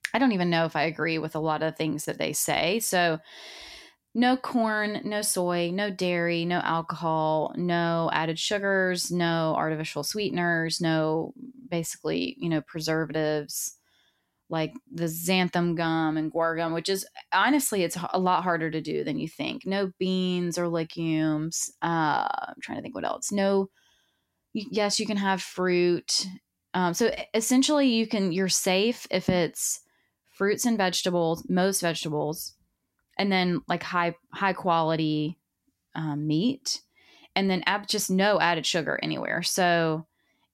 I don't even know if I agree with a lot of things that they say. So, no corn, no soy, no dairy, no alcohol, no added sugars, no artificial sweeteners, no basically, you know, preservatives like the xanthan gum and guar gum. Which is honestly, it's a lot harder to do than you think. No beans or legumes. Uh, I'm trying to think what else. No. Yes, you can have fruit. Um, so essentially, you can. You're safe if it's. Fruits and vegetables, most vegetables, and then like high high quality um, meat, and then just no added sugar anywhere. So